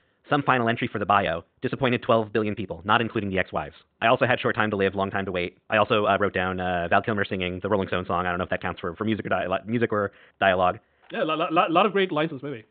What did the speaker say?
Some final entry for the bio disappointed 12 billion people, not including the ex wives. I also had short time to live, long time to wait. I also uh, wrote down uh, Val Kilmer singing the Rolling Stones song. I don't know if that counts for, for music, or di- music or dialogue. Yeah, a lo- lo- lo- lot of great lines in this movie.